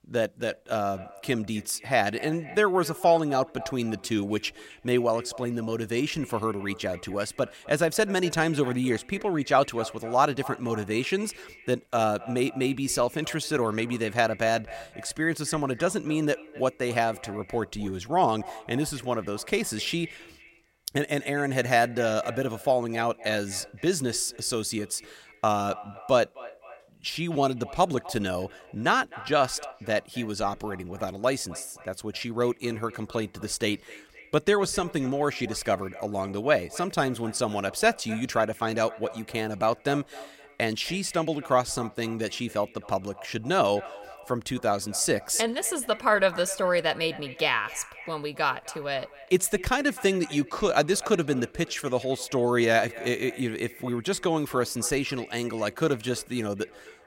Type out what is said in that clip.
That, that uh, Kim Dietz had. And there was a falling out between the two, which may well explain the motivation for her to reach out to us. But as I've said many times over the years, people reach out to us with a lot of different motivations that uh, may, may be self interested or maybe they've had a bad experience with someone. It doesn't mean that what they have to report to you is wrong. And this is one of those cases. She and, and Aaron had had uh, a bit of a falling out as business associates, uh, but. She wanted the public to know, not just that he was operating without a license. That's what she wrote in her complaint to the state. But there was something more she discovered along the way. Sometimes when someone upsets you, you try to find out what you can about them. And she stumbled across something that she felt the public should know from 2006. And this is the part of the story that made me gasp when we got to it. It's the kind of thing that you could. Uh, this could have been the pitch for the whole story. I, if, if we were just going for a sensational angle, I could have just, you know, the,